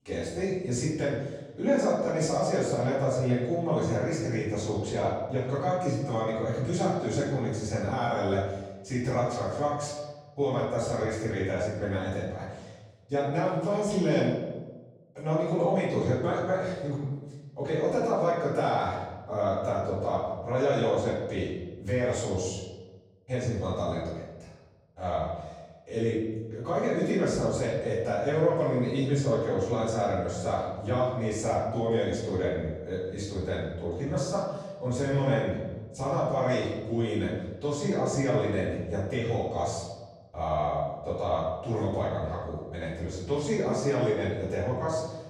ja sitten yleensä ottaa niissä asioissa jotain silleen kummallisia ristiriitaisuuksia, jotka kaikki sitten vaan niinku ehkä pysähtyy sekunniksi sen äärelle, sitten raks, raks, raks, huomaa, että tässä on ristiriita, ja sitten mennään eteenpäin. Ja nämä vähän silleen, ne on niin kuin omituisia. Mä, mä, niin kun, okei, otetaan vaikka tämä Tota, Raja-Joseppi versus Helsinki Vantaan lentokenttä. Eli kaiken ytimessä on se, että Euroopan ihmisoikeus lainsäädännössä ja niissä tuomioistuinten tulkinnassa on semmoinen sanapari kuin tosi tosiasiallinen ja tehokas Uh, tota, turvapaikanhakumenettely. Se tosi asiallinen ja tehokas